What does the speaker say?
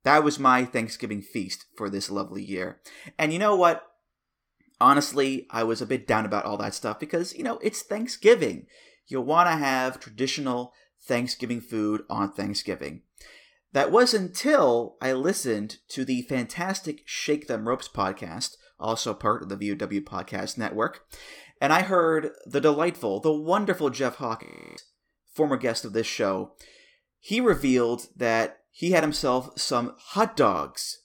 That was my Thanksgiving feast for this lovely year. And you know what? Honestly, I was a bit down about all that stuff because, you know, it's Thanksgiving. You'll want to have traditional Thanksgiving food on Thanksgiving. That was until I listened to the fantastic Shake Them Ropes podcast, also part of the VOW Podcast Network. And I heard the delightful, the wonderful Jeff Hawkins, former guest of this show, he revealed that he had himself some hot dogs